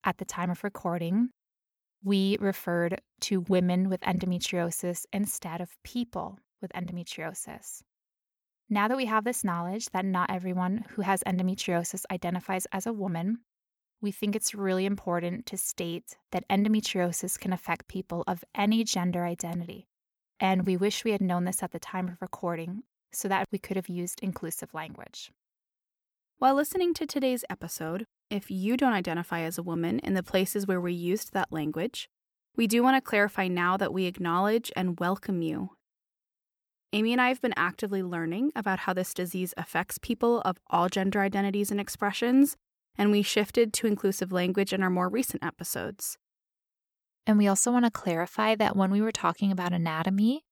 at the time of recording, we referred to women with endometriosis instead of people with endometriosis. Now that we have this knowledge that not everyone who has endometriosis identifies as a woman, we think it's really important to state that endometriosis can affect people of any gender identity. And we wish we had known this at the time of recording so that we could have used inclusive language. While listening to today's episode, if you don't identify as a woman in the places where we used that language, we do want to clarify now that we acknowledge and welcome you. Amy and I have been actively learning about how this disease affects people of all gender identities and expressions, and we shifted to inclusive language in our more recent episodes. And we also want to clarify that when we were talking about anatomy,